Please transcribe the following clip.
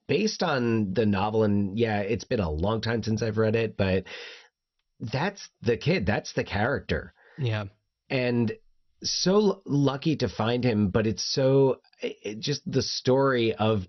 based on the novel, and yeah, it's been a long time since I've read it, but that's the kid, that's the character, yeah. And so lucky to find him, but it's so it, just the story of